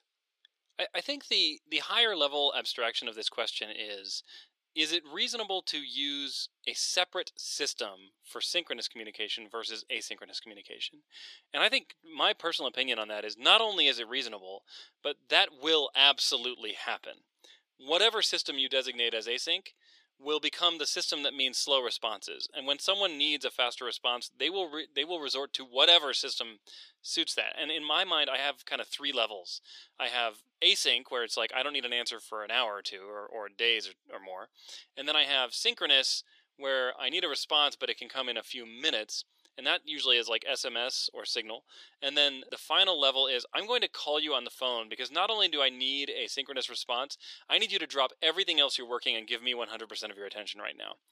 I think the, the higher level abstraction of this question is Is it reasonable to use a separate system for synchronous communication versus asynchronous communication? And I think my personal opinion on that is not only is it reasonable, but that will absolutely happen. Whatever system you designate as async will become the system that means slow responses and when someone needs a faster response they will re- they will resort to whatever system suits that and in my mind i have kind of three levels i have async where it's like i don't need an answer for an hour or two or, or days or, or more and then i have synchronous where i need a response but it can come in a few minutes and that usually is like SMS or signal. And then the final level is I'm going to call you on the phone because not only do I need a synchronous response, I need you to drop everything else you're working and give me 100% of your attention right now.